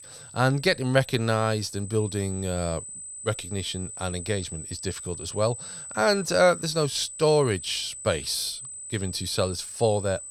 And getting recognized and building uh, recognition and engagement is difficult as well. And uh, there's no storage space given to sellers for their